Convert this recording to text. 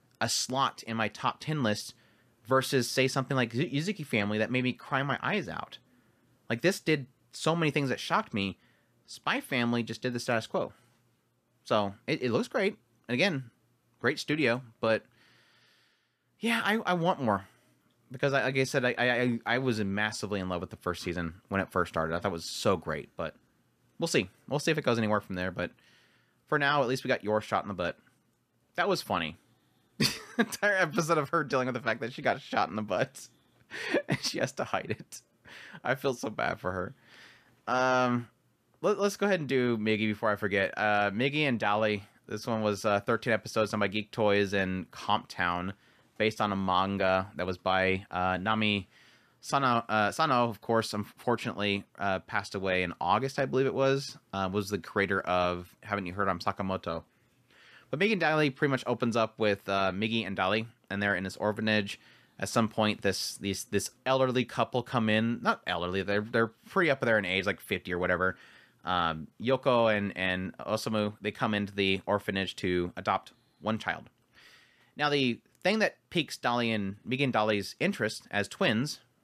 a slot in my top 10 list versus say something like yuzuki family that made me cry my eyes out like this did so many things that shocked me spy family just did the status quo so it, it looks great and again great studio but yeah i, I want more because I, like i said I, I, I was massively in love with the first season when it first started i thought it was so great but we'll see we'll see if it goes anywhere from there but for now at least we got your shot in the butt that was funny entire episode of her dealing with the fact that she got shot in the butt and she has to hide it i feel so bad for her um, let, let's go ahead and do miggy before i forget uh, miggy and dolly this one was uh, 13 episodes on my geek toys and comptown based on a manga that was by uh, nami Sano, uh, Sano, of course, unfortunately uh, passed away in August. I believe it was uh, was the creator of "Haven't You Heard?" I'm Sakamoto, but Migi and Dali pretty much opens up with uh, Migi and Dolly, and they're in this orphanage. At some point, this these, this elderly couple come in. Not elderly; they're they're pretty up there in age, like fifty or whatever. Um, Yoko and and Osamu they come into the orphanage to adopt one child. Now, the thing that piques Dolly and Megan Dolly's interest as twins.